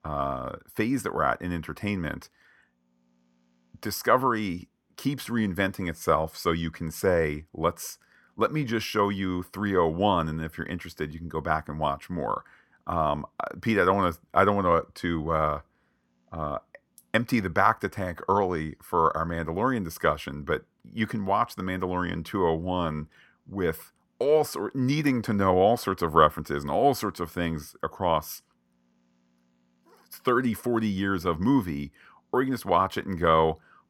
phase that we're at in entertainment. Discovery keeps reinventing itself, so you can say, "Let's let me just show you three hundred one, and if you're interested, you can go back and watch more." Um, Pete, I don't want to. I don't want to. Uh, uh, empty the back to tank early for our mandalorian discussion but you can watch the mandalorian 201 with all sor- needing to know all sorts of references and all sorts of things across 30 40 years of movie or you can just watch it and go